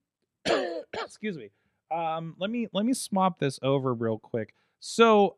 Excuse me. Um let me let me swap this over real quick. So